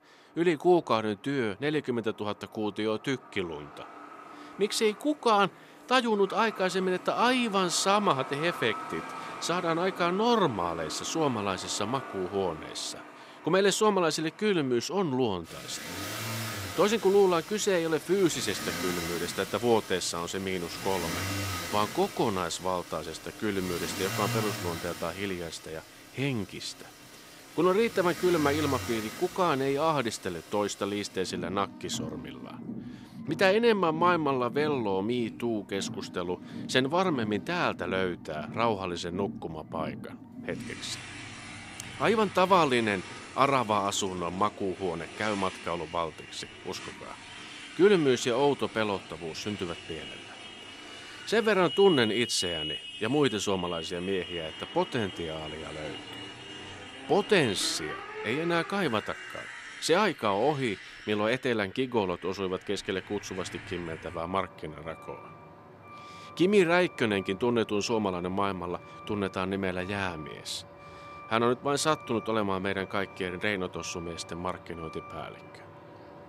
Yli kuukauden työ, 40 000 kuutiota tykkilunta. Miksi ei kukaan tajunnut aikaisemmin, että aivan samat efektit saadaan aikaan normaaleissa suomalaisissa makuuhuoneissa, kun meille suomalaisille kylmyys on luontaista. Toisin kuin luullaan, kyse ei ole fyysisestä kylmyydestä, että vuoteessa on se miinus kolme, vaan kokonaisvaltaisesta kylmyydestä, joka on perusluonteeltaan hiljaista ja henkistä. Kun on riittävän kylmä ilmapiiri, kukaan ei ahdistele toista liisteisillä nakkisormillaan. Mitä enemmän maailmalla velloo MeToo-keskustelu, sen varmemmin täältä löytää rauhallisen nukkumapaikan hetkeksi. Aivan tavallinen arava-asunnon makuuhuone käy matkailun valtiksi, uskokaa. Kylmyys ja outo pelottavuus syntyvät pienellä. Sen verran tunnen itseäni ja muita suomalaisia miehiä, että potentiaalia löytyy. Potenssia ei enää kaivatakaan. Se aika on ohi, milloin etelän kigolot osuivat keskelle kutsuvasti kimmeltävää markkinarakoa. Kimi Räikkönenkin tunnetun suomalainen maailmalla tunnetaan nimellä jäämies. Hän on nyt vain sattunut olemaan meidän kaikkien reinotossumiesten markkinointipäällikkö.